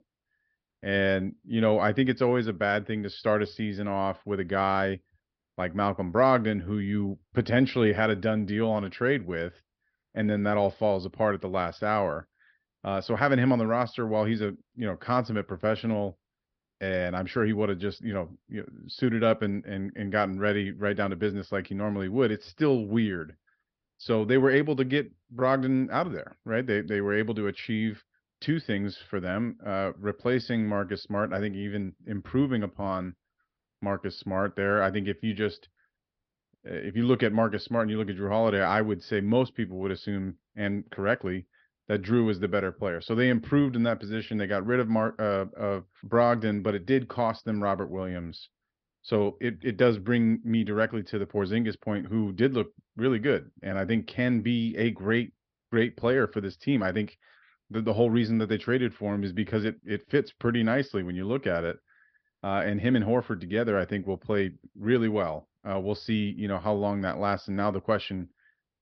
And you know, I think it's always a bad thing to start a season off with a guy like Malcolm Brogdon who you potentially had a done deal on a trade with and then that all falls apart at the last hour. Uh, so having him on the roster while he's a, you know, consummate professional and I'm sure he would have just, you know, suited up and, and and gotten ready right down to business like he normally would. It's still weird. So they were able to get Brogdon out of there, right? They, they were able to achieve two things for them, uh, replacing Marcus Smart, and I think even improving upon Marcus Smart, there. I think if you just if you look at Marcus Smart and you look at Drew Holiday, I would say most people would assume and correctly that Drew was the better player. So they improved in that position. They got rid of Mark uh, of Brogdon, but it did cost them Robert Williams. So it it does bring me directly to the Porzingis point, who did look really good and I think can be a great great player for this team. I think that the whole reason that they traded for him is because it it fits pretty nicely when you look at it. Uh, and him and horford together i think will play really well uh, we'll see you know how long that lasts and now the question